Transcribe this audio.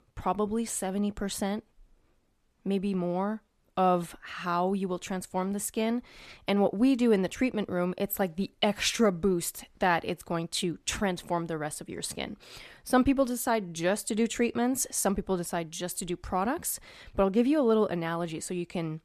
probably 70%, maybe more. Of how you will transform the skin. And what we do in the treatment room, it's like the extra boost that it's going to transform the rest of your skin. Some people decide just to do treatments, some people decide just to do products, but I'll give you a little analogy so you can